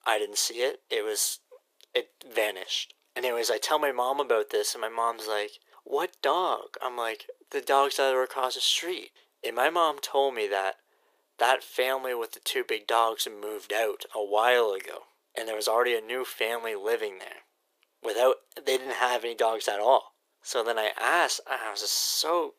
i didn't see it it was it vanished anyways i tell my mom about this and my mom's like what dog i'm like the dogs that are across the street and my mom told me that that family with the two big dogs moved out a while ago and there was already a new family living there Without they didn't have any dogs at all. so then I asked and I was just so